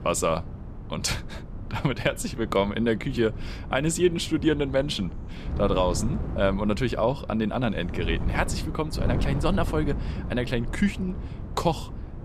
Wasser. Und damit herzlich willkommen in der Küche eines jeden studierenden Menschen da draußen. Und natürlich auch an den anderen Endgeräten. Herzlich willkommen zu einer kleinen Sonderfolge, einer kleinen Küchenkoch